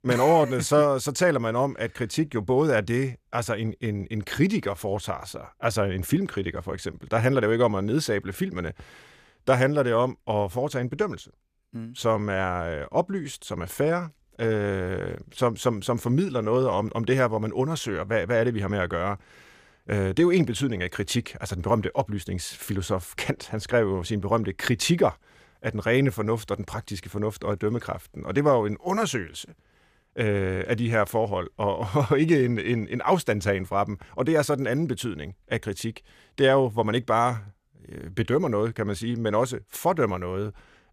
Men overordnet så, så taler man om, at kritik jo både er det, altså en, en, en kritiker foretager sig, altså en filmkritiker for eksempel, der handler det jo ikke om at nedsable filmerne der handler det om at foretage en bedømmelse, mm. som er oplyst, som er fair, øh, som, som som formidler noget om, om det her, hvor man undersøger, hvad hvad er det vi har med at gøre? Øh, det er jo en betydning af kritik, altså den berømte oplysningsfilosof Kant, han skrev jo sine berømte kritikker af den rene fornuft og den praktiske fornuft og af dømmekraften, og det var jo en undersøgelse øh, af de her forhold og, og, og ikke en, en en afstandtagen fra dem. Og det er så den anden betydning af kritik. Det er jo hvor man ikke bare bedømmer noget, kan man sige, men også fordømmer noget, øh,